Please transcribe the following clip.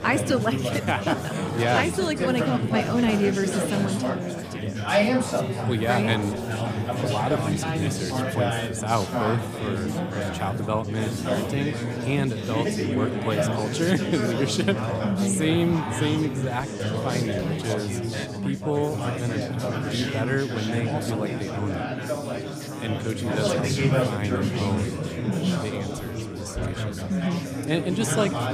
I still like it. Yeah. I still like it when I come up with my own idea versus someone telling me what to do. Well, yeah. And, a lot of recent research points this out both for like child development and parenting and adults and workplace culture and leadership mm-hmm. same same exact finding which is people are going to do better when they feel like they own it and coaching does help you find and own mm-hmm. the answers or the solutions mm-hmm. and, and just like